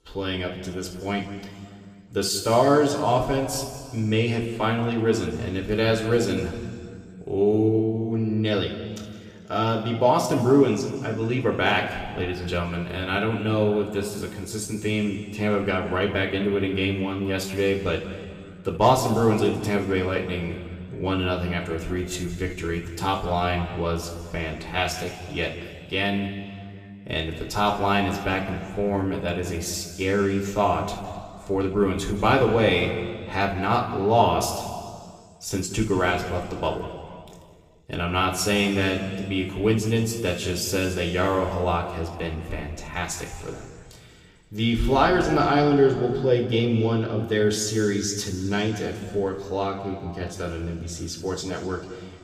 playing up until this point. The Stars' offense may have finally risen, and if it has risen, oh, Nelly. Uh, the Boston Bruins, I believe, are back, ladies and gentlemen, and I don't know if this is a consistent theme. Tampa got right back into it in game one yesterday, but the Boston Bruins lead the Tampa Bay Lightning. One to nothing after a three-two victory. The top line was fantastic yet again. And if the top line is back in form, that is a scary thought for the Bruins, who by the way, have not lost since Tuka Rask left the bubble. And I'm not saying that to be a coincidence. That just says that Yarrow Halak has been fantastic for them. The Flyers and the Islanders will play game one of their series tonight at 4 o'clock. You can catch that on NBC Sports Network.